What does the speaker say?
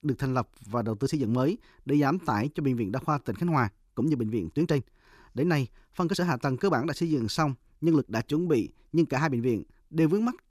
được thành lập và đầu tư xây dựng mới để giảm tải cho bệnh viện đa khoa tỉnh Khánh Hòa cũng như bệnh viện tuyến trên. Đến nay, phần cơ sở hạ tầng cơ bản đã xây dựng xong, nhân lực đã chuẩn bị, nhưng cả hai bệnh viện đều vướng mắc